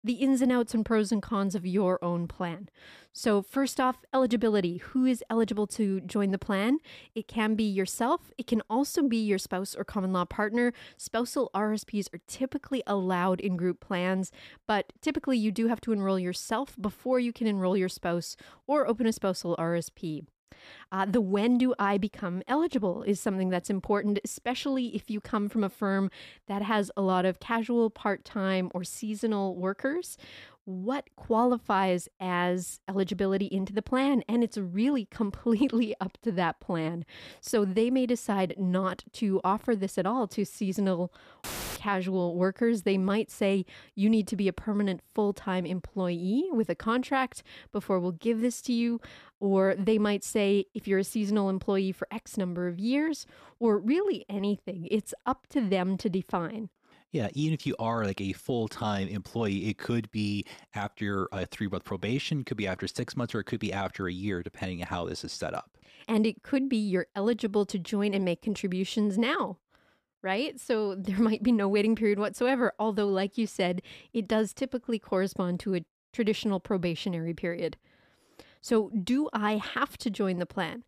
The ins and outs and pros and cons of your own plan. So, first off, eligibility. Who is eligible to join the plan? It can be yourself, it can also be your spouse or common law partner. Spousal RSPs are typically allowed in group plans, but typically you do have to enroll yourself before you can enroll your spouse or open a spousal RSP. Uh, the when do I become eligible is something that's important, especially if you come from a firm that has a lot of casual, part time, or seasonal workers. What qualifies as eligibility into the plan? And it's really completely up to that plan. So they may decide not to offer this at all to seasonal casual workers. They might say, you need to be a permanent full time employee with a contract before we'll give this to you. Or they might say, if you're a seasonal employee for X number of years, or really anything, it's up to them to define. Yeah, even if you are like a full time employee, it could be after a three month probation, could be after six months, or it could be after a year, depending on how this is set up. And it could be you're eligible to join and make contributions now, right? So there might be no waiting period whatsoever. Although, like you said, it does typically correspond to a traditional probationary period. So, do I have to join the plan?